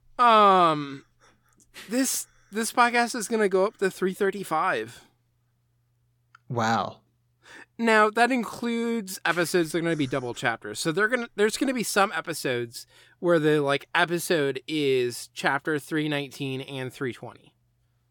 Yeah, that's yeah. the one. Um this this podcast is going to go up to 335. Wow. Now, that includes episodes that are going to be double chapters. So they're going to there's going to be some episodes where the like episode is chapter 319 and